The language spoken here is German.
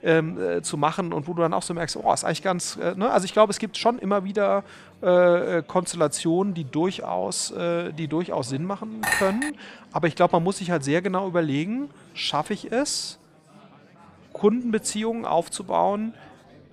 äh, zu machen und wo du dann auch so merkst, oh, ist eigentlich ganz. Äh, ne? Also ich glaube, es gibt schon immer wieder äh, Konstellationen, die durchaus, äh, die durchaus Sinn machen können. Aber ich glaube, man muss sich halt sehr genau überlegen: Schaffe ich es, Kundenbeziehungen aufzubauen